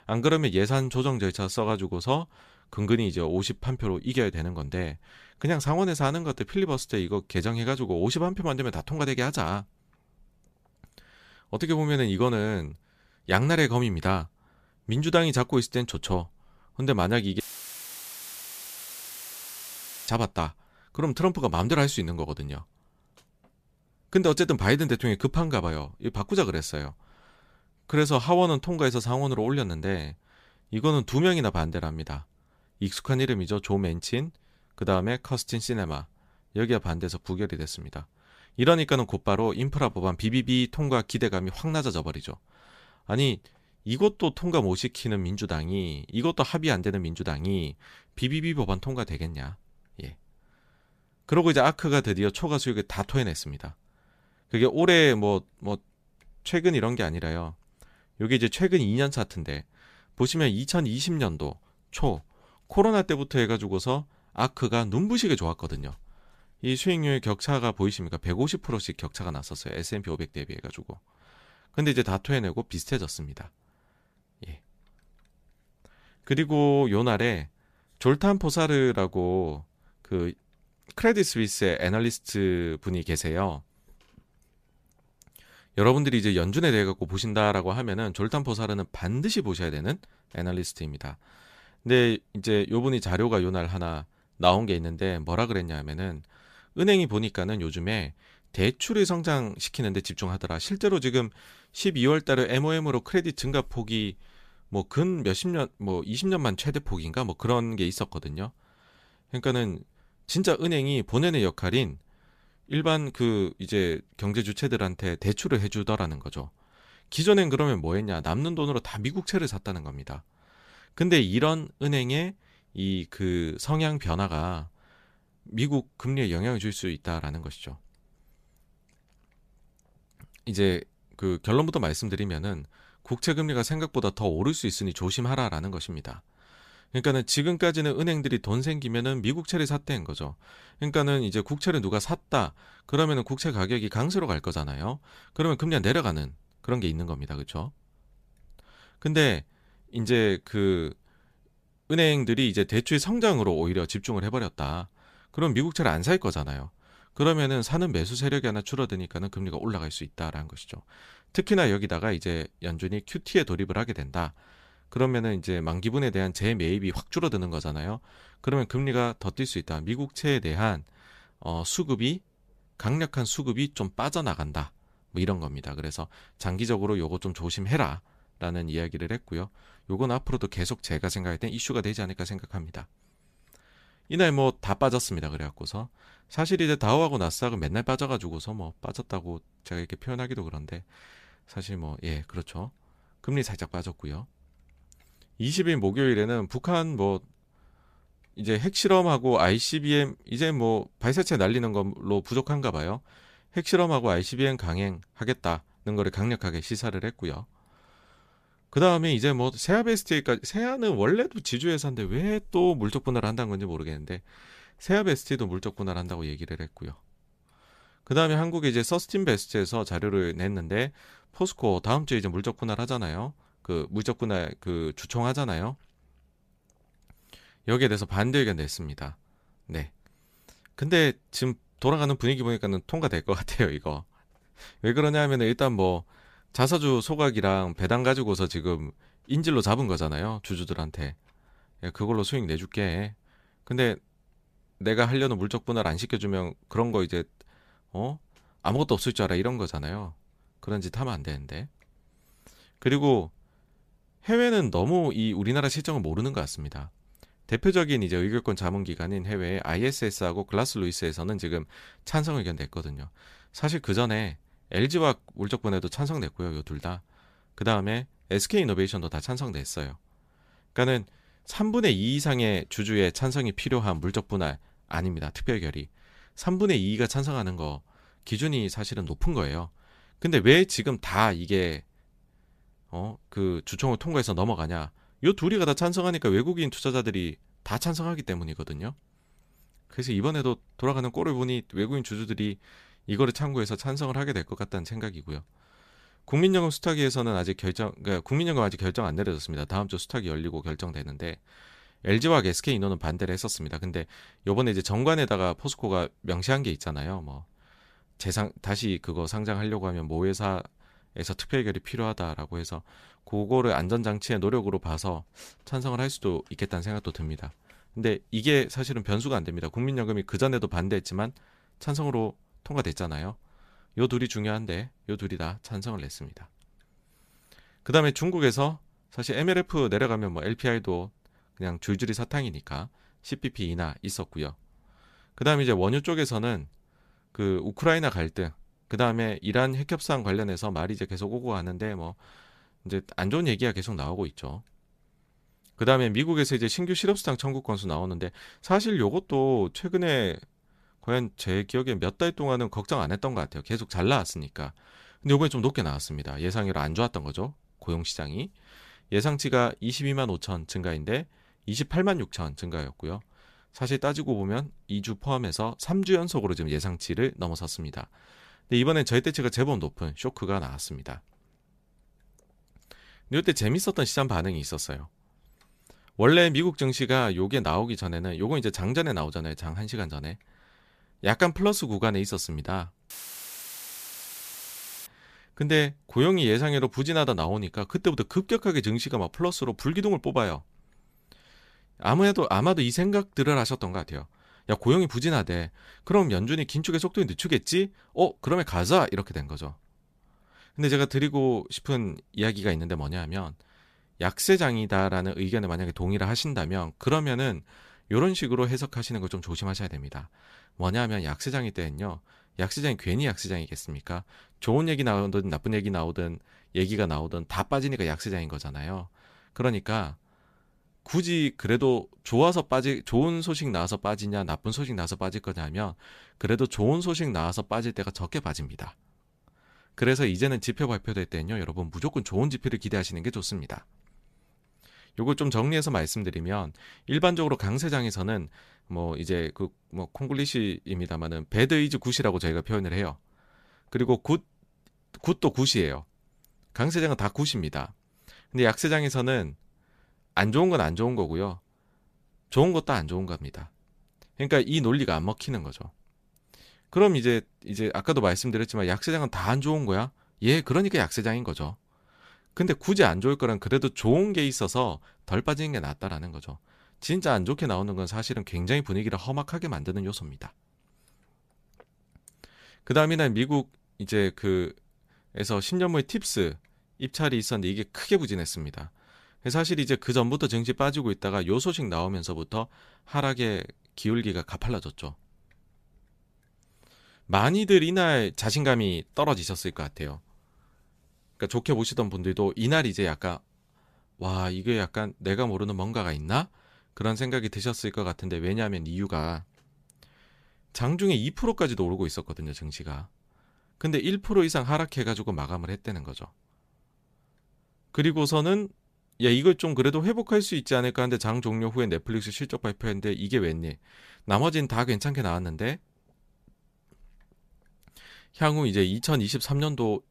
안 그러면 예산 조정 절차 써가지고서 근근히 이제 51표로 이겨야 되는 건데, 그냥 상원에서 하는 것들 필리버스 때 이거 개정해가지고 51표 만되면다 통과되게 하자. 어떻게 보면은 이거는 양날의 검입니다. 민주당이 잡고 있을 땐 좋죠. 근데 만약 이게 다시 잡았다. 그럼 트럼프가 마음대로 할수 있는 거거든요. 근데 어쨌든 바이든 대통령이 급한가 봐요. 바꾸자 그랬어요. 그래서 하원은 통과해서 상원으로 올렸는데, 이거는 두 명이나 반대랍니다. 익숙한 이름이죠. 조 맨친, 그 다음에 커스틴 시네마. 여기가 반대해서 부결이 됐습니다. 이러니까는 곧바로 인프라 법안 BBB 통과 기대감이 확 낮아져 버리죠. 아니, 이것도 통과 못 시키는 민주당이, 이것도 합의 안 되는 민주당이 BBB 법안 통과 되겠냐. 예. 그러고 이제 아크가 드디어 초과 수익을다 토해냈습니다. 그게 올해, 뭐, 뭐, 최근 이런 게 아니라요. 이게 이제 최근 2년 차트인데, 보시면 2020년도 초, 코로나 때부터 해가지고서 아크가 눈부시게 좋았거든요. 이 수익률 격차가 보이십니까? 150%씩 격차가 났었어요. S&P 500 대비해가지고. 근데 이제 다 토해내고 비슷해졌습니다. 예. 그리고 요 날에 졸탄 포사르라고 그크레디 스위스의 애널리스트 분이 계세요. 여러분들이 이제 연준에 대해 갖고 보신다라고 하면은, 졸탄포사라는 반드시 보셔야 되는 애널리스트입니다. 근데 이제 요분이 자료가 요날 하나 나온 게 있는데, 뭐라 그랬냐 면은 은행이 보니까는 요즘에 대출을 성장시키는데 집중하더라. 실제로 지금 12월 달에 MOM으로 크레딧 증가 폭이 뭐근 몇십 년, 뭐 20년만 최대 폭인가? 뭐 그런 게 있었거든요. 그러니까는, 진짜 은행이 본연의 역할인, 일반 그 이제 경제 주체들한테 대출을 해 주더라는 거죠. 기존엔 그러면 뭐 했냐? 남는 돈으로 다 미국 채를 샀다는 겁니다. 근데 이런 은행의 이그 성향 변화가 미국 금리에 영향을 줄수 있다라는 것이죠. 이제 그 결론부터 말씀드리면은 국채 금리가 생각보다 더 오를 수 있으니 조심하라라는 것입니다. 그러니까는 지금까지는 은행들이 돈 생기면은 미국채를 샀대인 거죠. 그러니까는 이제 국채를 누가 샀다. 그러면은 국채 가격이 강세로 갈 거잖아요. 그러면 금리가 내려가는 그런 게 있는 겁니다. 그렇죠? 근데 이제 그 은행들이 이제 대출 성장으로 오히려 집중을 해버렸다. 그럼 미국채를 안살 거잖아요. 그러면은 사는 매수 세력이 하나 줄어드니까는 금리가 올라갈 수 있다라는 것이죠. 특히나 여기다가 이제 연준이 QT에 돌입을 하게 된다. 그러면 은 이제 만기분에 대한 재매입이 확 줄어드는 거잖아요. 그러면 금리가 더뛸수 있다. 미국채에 대한 어, 수급이 강력한 수급이 좀 빠져나간다. 뭐 이런 겁니다. 그래서 장기적으로 요거 좀 조심해라 라는 이야기를 했고요. 요건 앞으로도 계속 제가 생각할 땐 이슈가 되지 않을까 생각합니다. 이날 뭐다 빠졌습니다. 그래갖고서. 사실 이제 다오하고 나스닥은 맨날 빠져가지고서 뭐 빠졌다고 제가 이렇게 표현하기도 그런데 사실 뭐예 그렇죠. 금리 살짝 빠졌고요. 20일 목요일에는 북한, 뭐, 이제 핵실험하고 ICBM, 이제 뭐, 발사체 날리는 걸로 부족한가 봐요. 핵실험하고 ICBM 강행하겠다, 는 거를 강력하게 시사를 했고요. 그 다음에 이제 뭐, 세아베스트까지, 세아는 원래도 지주회사인데 왜또 물적분할을 한다는 건지 모르겠는데, 세아베스트도 물적분할을 한다고 얘기를 했고요. 그 다음에 한국에 이제 서스틴베스트에서 자료를 냈는데, 포스코 다음 주에 이제 물적분할 하잖아요. 그 물적분할 그 주총 하잖아요. 여기에 대해서 반대 의견 냈습니다. 네. 근데 지금 돌아가는 분위기 보니까는 통과될 것 같아요. 이거. 왜 그러냐면 일단 뭐 자사주 소각이랑 배당 가지고서 지금 인질로 잡은 거잖아요. 주주들한테. 그걸로 수익 내줄게. 근데 내가 하려는 물적분할 안 시켜주면 그런 거 이제 어? 아무것도 없을 줄 알아 이런 거잖아요. 그런 짓 하면 안 되는데. 그리고. 해외는 너무 이 우리나라 실정을 모르는 것 같습니다. 대표적인 이제 의결권 자문기관인 해외의 ISS하고 글라스루이스에서는 지금 찬성 의견 됐거든요. 사실 그 전에 LG와 물적분에도 찬성됐고요, 이둘 다. 그 다음에 SK이노베이션도 다 찬성됐어요. 그러니까는 3분의 2 이상의 주주의 찬성이 필요한 물적분할 아닙니다. 특별결의 3분의 2가 찬성하는 거 기준이 사실은 높은 거예요. 근데 왜 지금 다 이게 어그주총을 통과해서 넘어가냐 이 둘이가 다 찬성하니까 외국인 투자자들이 다 찬성하기 때문이거든요. 그래서 이번에도 돌아가는 꼴을 보니 외국인 주주들이 이거를 참고해서 찬성을 하게 될것 같다는 생각이고요. 국민연금 수탁이에서는 아직 결정, 그러니까 국민연금 아직 결정 안 내려졌습니다. 다음 주 수탁이 열리고 결정 되는데 LG와 SK 인원은 반대를 했었습니다. 근데 이번에 이제 정관에다가 포스코가 명시한 게 있잖아요. 뭐 재상 다시 그거 상장하려고 하면 모회사 에서 투표 해결이 필요하다라고 해서 고거를 안전장치의 노력으로 봐서 찬성을 할 수도 있겠다는 생각도 듭니다. 근데 이게 사실은 변수가 안 됩니다. 국민연금이 그전에도 반대했지만 찬성으로 통과됐잖아요. 요 둘이 중요한데 요 둘이 다 찬성을 냈습니다. 그 다음에 중국에서 사실 MLF 내려가면 뭐 LPI도 그냥 줄줄이 사탕이니까 CPP이나 있었고요그 다음에 이제 원유 쪽에서는 그 우크라이나 갈등 그다음에 이란 핵협상 관련해서 말이 계속 오고가는데 뭐 이제 안 좋은 얘기가 계속 나오고 있죠. 그다음에 미국에서 이제 신규 실업수당 청구 건수 나왔는데 사실 요것도 최근에 과연 제 기억에 몇달 동안은 걱정 안 했던 것 같아요. 계속 잘 나왔으니까. 근데 요에좀 높게 나왔습니다. 예상이랑 안 좋았던 거죠. 고용시장이 예상치가 22만 5천 증가인데 28만 6천 증가였고요. 사실 따지고 보면 2주 포함해서 3주 연속으로 지금 예상치를 넘어섰습니다. 이번엔 저희 대체가 제법 높은 쇼크가 나왔습니다. 이때 재밌었던 시장 반응이 있었어요. 원래 미국 증시가 요게 나오기 전에는, 요거 이제 장전에 나오잖아요. 장, 1 시간 전에. 약간 플러스 구간에 있었습니다. 근데 고용이 예상해로 부진하다 나오니까 그때부터 급격하게 증시가 막 플러스로 불기둥을 뽑아요. 아무래도, 아마도 이 생각들을 하셨던 것 같아요. 야, 고용이 부진하대. 그럼 연준이 긴축의 속도를 늦추겠지? 어, 그러면 가자! 이렇게 된 거죠. 근데 제가 드리고 싶은 이야기가 있는데 뭐냐 면 약세장이다라는 의견에 만약에 동의를 하신다면, 그러면은, 요런 식으로 해석하시는 걸좀 조심하셔야 됩니다. 뭐냐 면 약세장일 때는요, 약세장이 괜히 약세장이겠습니까? 좋은 얘기 나오든 나쁜 얘기 나오든, 얘기가 나오든 다 빠지니까 약세장인 거잖아요. 그러니까, 굳이 그래도 좋아서 빠지 좋은 소식 나서 와 빠지냐 나쁜 소식 나서 와 빠질 거냐면 하 그래도 좋은 소식 나와서 빠질 때가 적게 빠집니다. 그래서 이제는 지표 발표될 때는요, 여러분 무조건 좋은 지표를 기대하시는 게 좋습니다. 이걸 좀 정리해서 말씀드리면 일반적으로 강세장에서는 뭐 이제 그뭐 콩글리시입니다만은 베드위즈 굿이라고 저희가 표현을 해요. 그리고 굿 굿도 굿이에요. 강세장은 다 굿입니다. 근데 약세장에서는 안 좋은 건안 좋은 거고요. 좋은 것도 안 좋은 겁니다. 그러니까 이 논리가 안 먹히는 거죠. 그럼 이제 이제 아까도 말씀드렸지만 약세장은 다안 좋은 거야. 예 그러니까 약세장인 거죠. 근데 굳이 안 좋을 거랑 그래도 좋은 게 있어서 덜 빠지는 게 낫다라는 거죠. 진짜 안 좋게 나오는 건 사실은 굉장히 분위기를 험악하게 만드는 요소입니다. 그 다음에는 미국 이제 그 에서 신년물에 팁스 입찰이 있었는데 이게 크게 부진했습니다. 사실, 이제 그 전부터 증시 빠지고 있다가 요 소식 나오면서부터 하락의 기울기가 가팔라졌죠. 많이들 이날 자신감이 떨어지셨을 것 같아요. 그러니까 좋게 보시던 분들도 이날 이제 약간, 와, 이게 약간 내가 모르는 뭔가가 있나? 그런 생각이 드셨을 것 같은데 왜냐하면 이유가 장중에 2%까지도 오르고 있었거든요, 증시가. 근데 1% 이상 하락해가지고 마감을 했다는 거죠. 그리고서는 야, 이걸 좀 그래도 회복할 수 있지 않을까 하는데 장 종료 후에 넷플릭스 실적 발표했는데 이게 웬일? 나머지는 다 괜찮게 나왔는데 향후 이제 2023년도,